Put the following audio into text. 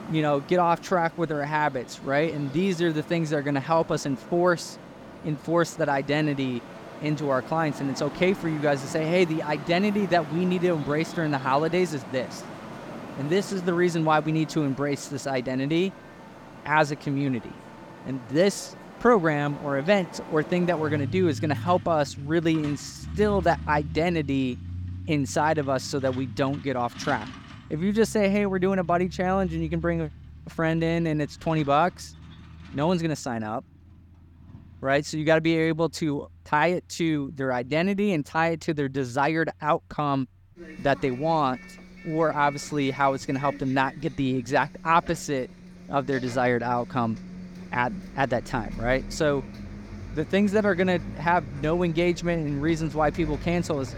you know, get off track with our habits, right? And these are the things that are going to help us enforce enforce that identity into our clients. And it's okay for you guys to say, "Hey, the identity that we need to embrace during the holidays is this." And this is the reason why we need to embrace this identity as a community. And this Program or event or thing that we're going to do is going to help us really instill that identity inside of us so that we don't get off track. If you just say, Hey, we're doing a buddy challenge and you can bring a friend in and it's 20 bucks, no one's going to sign up. Right. So you got to be able to tie it to their identity and tie it to their desired outcome that they want, or obviously how it's going to help them not get the exact opposite of their desired outcome. At, at that time, right? So the things that are gonna have no engagement and reasons why people cancel is